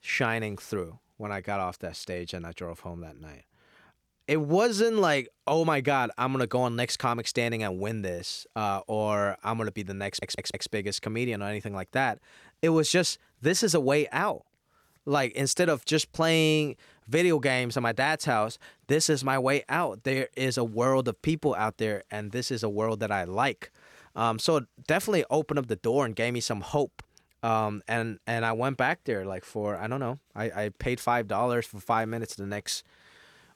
shining through when I got off that stage and I drove home that night. It wasn't like, oh my God, I'm gonna go on next comic standing and win this, uh, or I'm gonna be the next biggest comedian or anything like that. It was just, this is a way out. Like, instead of just playing video games at my dad's house, this is my way out. There is a world of people out there, and this is a world that I like. Um, so it definitely opened up the door and gave me some hope. Um, and, and I went back there, like, for I don't know, I, I paid $5 for five minutes the next